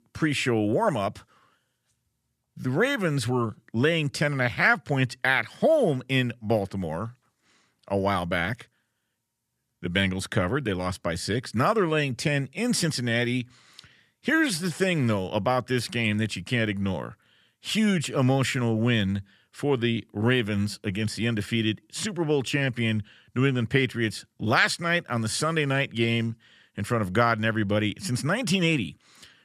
pre-show warm-up the Ravens were laying 10.5 points at home in Baltimore a while back. The Bengals covered. They lost by six. Now they're laying 10 in Cincinnati. Here's the thing, though, about this game that you can't ignore huge emotional win for the Ravens against the undefeated Super Bowl champion, New England Patriots. Last night on the Sunday night game in front of God and everybody, since